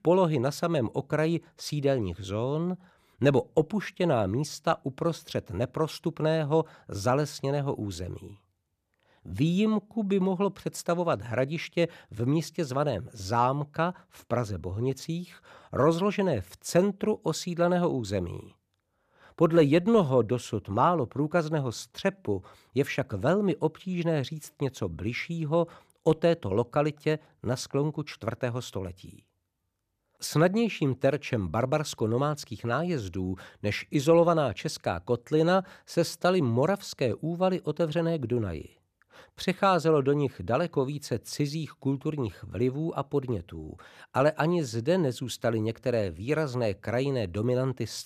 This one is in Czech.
polohy na samém okraji sídelních zón nebo opuštěná místa uprostřed neprostupného zalesněného území. Výjimku by mohlo představovat hradiště v místě zvaném Zámka v Praze Bohnicích, rozložené v centru osídleného území. Podle jednoho dosud málo průkazného střepu je však velmi obtížné říct něco bližšího o této lokalitě na sklonku 4. století. Snadnějším terčem Barbarsko-nomáckých nájezdů než izolovaná česká kotlina se staly moravské úvaly otevřené k Dunaji. Přecházelo do nich daleko více cizích kulturních vlivů a podnětů, ale ani zde nezůstaly některé výrazné krajinné dominanty